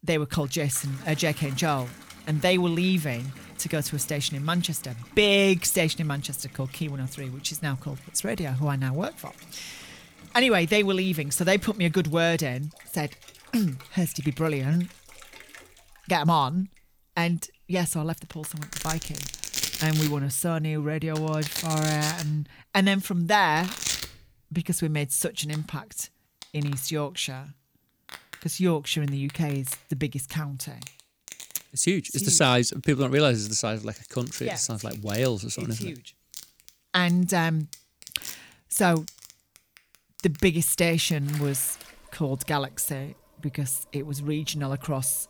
they were called jason uh, jake and joel and they were leaving to go to a station in manchester big station in manchester called key 103 which is now called hits radio who i now work for anyway they were leaving so they put me a good word in said hurstie be brilliant get him on and yeah so i left the pulse so and went to viking and we won a sony radio award for it and and then from there because we made such an impact in east yorkshire because Yorkshire in the UK is the biggest county. It's huge. It's, it's huge. the size people don't realize. It's the size of like a country. Yeah, it sounds it's like huge. Wales or something. It's isn't huge. It? And um, so the biggest station was called Galaxy because it was regional across